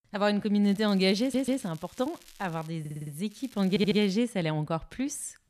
Avoir une communauté engagée, c'est important. Avoir des équipes engagées, ça l'est encore plus.